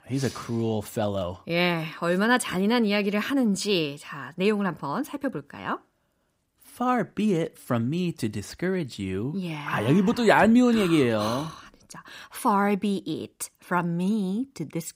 He's a cruel fellow. 예, yeah, 얼마나 잔인한 이야기를 하는지 자 내용을 한번 살펴볼까요? Far be it from me to discourage you. Yeah. 아, 여기부터 얄미운 얘기예요. 진짜. Far be it. From me to